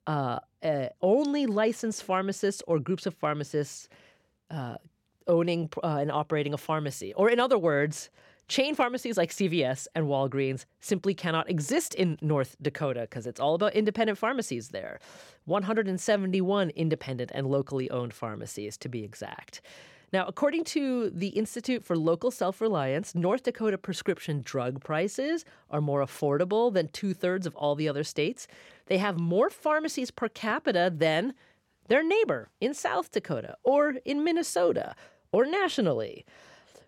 uh, uh, only licensed pharmacists or groups of pharmacists uh, owning uh, and operating a pharmacy. Or in other words. Chain pharmacies like CVS and Walgreens simply cannot exist in North Dakota because it's all about independent pharmacies there. 171 independent and locally owned pharmacies, to be exact. Now, according to the Institute for Local Self Reliance, North Dakota prescription drug prices are more affordable than two thirds of all the other states. They have more pharmacies per capita than their neighbor in South Dakota or in Minnesota or nationally.